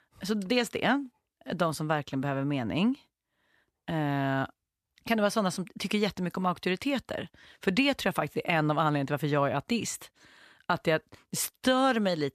Så dels det. De som verkligen behöver mening. Eh, kan det vara sådana som tycker jättemycket om auktoriteter? För Det tror jag faktiskt är en av anledningarna till varför jag är ateist. Att det stör mig